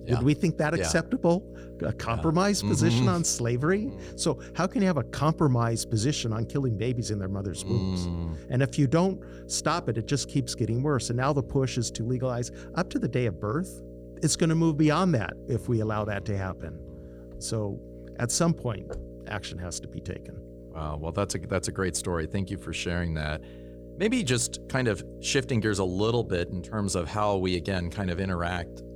Would yeah. we think that yeah. acceptable? A compromise yeah. mm-hmm. position on slavery? Mm-hmm. So, how can you have a compromise position on killing babies in their mother's mm-hmm. wombs? And if you don't stop it, it just keeps getting worse. And now the push is to legalize up to the day of birth. It's going to move beyond that if we allow that to happen. Mm-hmm. So, at some point, action has to be taken. Wow. Well, that's a, that's a great story. Thank you for sharing that. Maybe just kind of shifting gears a little bit in terms of how we, again, kind of interact